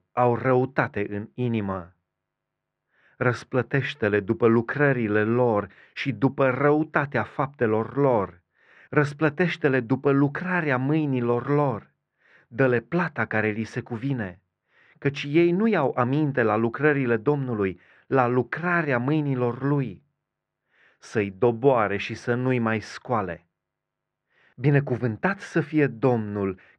au răutate în inimă. Răsplătește-le după lucrările lor și după răutatea faptelor lor. Răsplătește-le după lucrarea mâinilor lor. Dă-le plata care li se cuvine, căci ei nu iau aminte la lucrările Domnului, la lucrarea mâinilor lui să-i doboare și să nu-i mai scoale. Binecuvântat să fie Domnul,